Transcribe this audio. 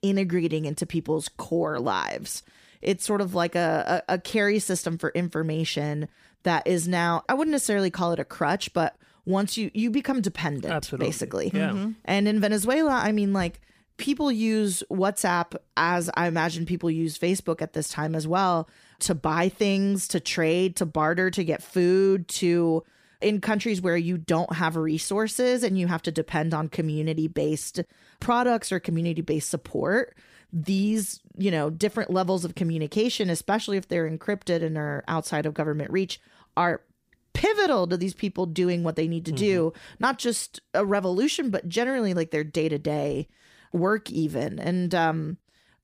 integrating into people's core lives it's sort of like a a, a carry system for information that is now i wouldn't necessarily call it a crutch but once you, you become dependent, Absolutely. basically. Yeah. Mm-hmm. And in Venezuela, I mean, like people use WhatsApp, as I imagine people use Facebook at this time as well, to buy things, to trade, to barter, to get food, to in countries where you don't have resources and you have to depend on community based products or community based support. These, you know, different levels of communication, especially if they're encrypted and are outside of government reach, are Pivotal to these people doing what they need to mm-hmm. do, not just a revolution, but generally like their day to day work even. And um,